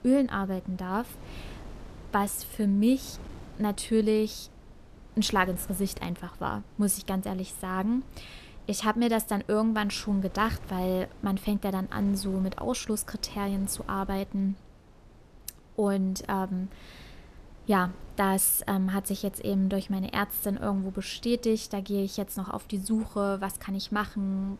Ölen arbeiten darf, was für mich natürlich ein Schlag ins Gesicht einfach war, muss ich ganz ehrlich sagen. Ich habe mir das dann irgendwann schon gedacht, weil man fängt ja dann an, so mit Ausschlusskriterien zu arbeiten. Und ähm, ja, das ähm, hat sich jetzt eben durch meine Ärztin irgendwo bestätigt. Da gehe ich jetzt noch auf die Suche, was kann ich machen,